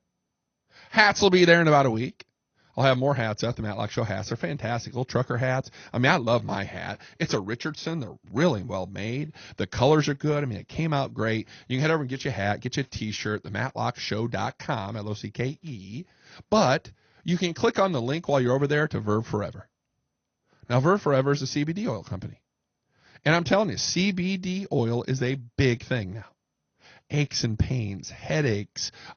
Hats will be there in about a week i have more hats at the Matlock Show hats. are fantastic little trucker hats. I mean, I love my hat. It's a Richardson. They're really well made. The colors are good. I mean, it came out great. You can head over and get your hat, get your t shirt, the matlockshow.com, L O C K E. But you can click on the link while you're over there to Verb Forever. Now, Verb Forever is a CBD oil company. And I'm telling you, CBD oil is a big thing now. Aches and pains, headaches,